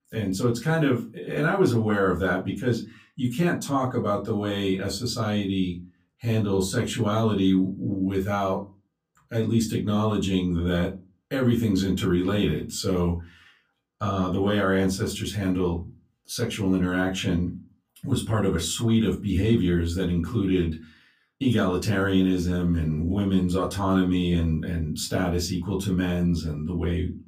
And so it's kind of, and I was aware of that because you can't talk about the way a society handles sexuality without at least acknowledging that everything's interrelated. So uh, the way our ancestors handled sexual interaction was part of a suite of behaviors that included egalitarianism and women's autonomy and, and status equal to men's and the way uh,